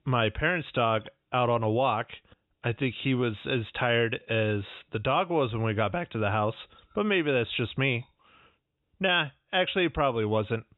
my parents' dog out on a walk. I think he was as tired as the dog was when we got back to the house, but maybe that's just me. Nah, actually he probably wasn't.